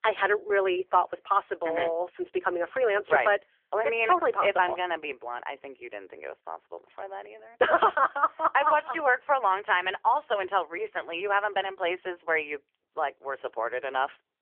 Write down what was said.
i hadn't really thought was possible mm-hmm. since becoming a freelancer right. but well, I it's mean, totally possible if i'm going to be blunt i think you didn't think it was possible before that either i've watched you work for a long time and also until recently you haven't been in places where you like were supported enough